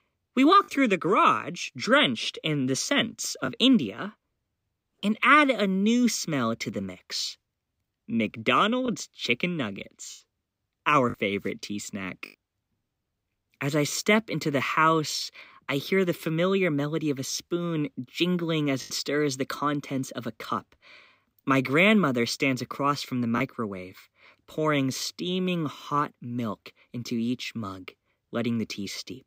We walk through the garage, drenched in the scents of India, and add a new smell to the mix McDonald's chicken nuggets, our favorite tea snack. As I step into the house, I hear the familiar melody of a spoon jingling as it stirs the contents of a cup. My grandmother stands across from the microwave. Pouring steaming hot milk into each mug, letting the tea steep,